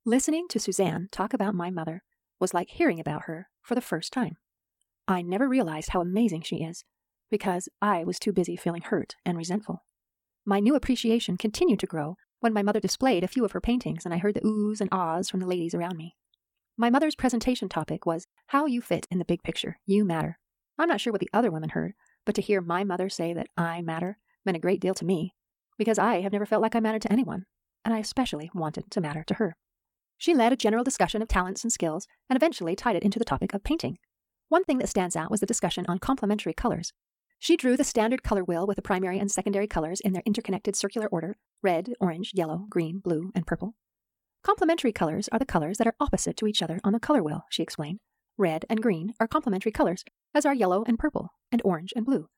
Listening to Suzanne talk about my mother was like hearing about her for the first time. I never realized how amazing she is because I was too busy feeling hurt and resentful. My new appreciation continued to grow when my mother displayed a few of her paintings and I heard the oohs and ahs from the ladies around me. My mother's presentation topic was How You Fit in the Big Picture, You Matter. I'm not sure what the other women heard, but to hear my mother say that I matter. Meant a great deal to me because I have never felt like I mattered to anyone, and I especially wanted to matter to her. She led a general discussion of talents and skills and eventually tied it into the topic of painting. One thing that stands out was the discussion on complementary colors. She drew the standard color wheel with the primary and secondary colors in their interconnected circular order red, orange, yellow, green, blue, and purple. Complementary colors are the colors that are opposite to each other on the color wheel, she explained. Red and green are complementary colors, as are yellow and purple, and orange and blue.